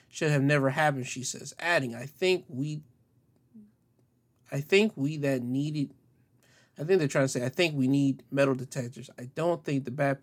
should have never happened, she says, adding, I think we I think we that needed I think they're trying to say, I think we need metal detectors. I don't think the